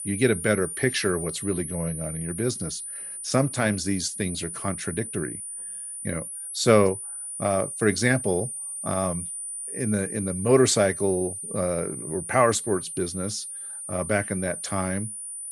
you get a better picture of what's really going on in your business sometimes these things are contradictory you know so uh, for example um, in the in the motorcycle uh, or power sports business uh, back in that time